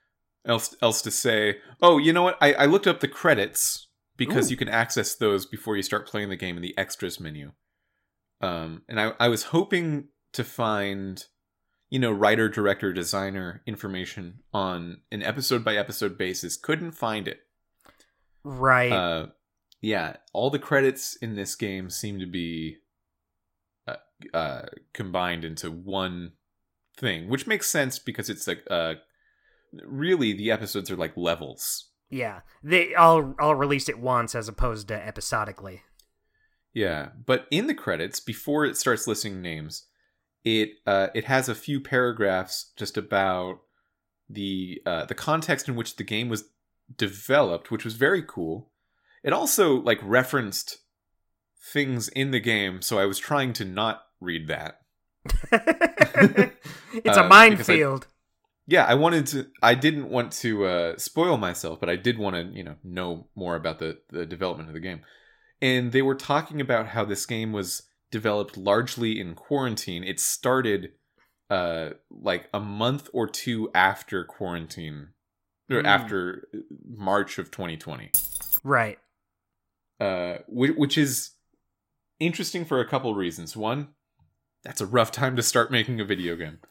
else else to say? Oh, you know what? I, I looked up the credits because Ooh. you can access those before you start playing the game in the extras menu. Um and I, I was hoping to find you know, writer, director, designer information on an episode by episode basis couldn't find it. Right. Uh, yeah, all the credits in this game seem to be uh, uh, combined into one thing, which makes sense because it's like uh, really the episodes are like levels. Yeah, they all released it once as opposed to episodically. Yeah, but in the credits, before it starts listing names, it uh, it has a few paragraphs just about the uh, the context in which the game was developed, which was very cool. It also like referenced things in the game, so I was trying to not read that. it's uh, a minefield. I, yeah, I wanted to. I didn't want to uh, spoil myself, but I did want to you know know more about the the development of the game. And they were talking about how this game was developed largely in quarantine it started uh like a month or two after quarantine or mm. after march of 2020 right uh which, which is interesting for a couple reasons one that's a rough time to start making a video game